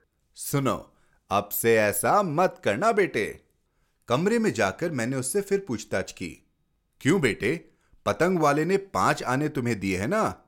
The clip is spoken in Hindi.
सुनो अब से ऐसा मत करना बेटे कमरे में जाकर मैंने उससे फिर पूछताछ की क्यों बेटे पतंग वाले ने पांच आने तुम्हें दिए है ना